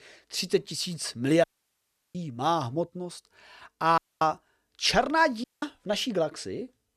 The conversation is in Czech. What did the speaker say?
30 tisíc miliard má hmotnost. A černá díra v naší galaxii